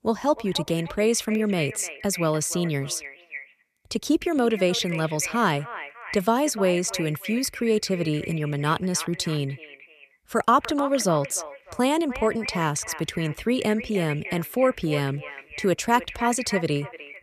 will help you to gain praise from your mates as well as seniors. To keep your motivation levels high, Devise ways to infuse creativity in your monotonous routine. For optimal results, plan important tasks between 3 p.m. and 4 p.m. to attract positivity,